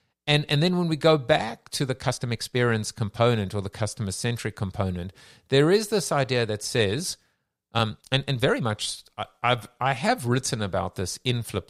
and, and then, when we go back to the custom experience component or the customer-centric component, there is this idea that says, um, and, and very much I've, I have written about this in Flip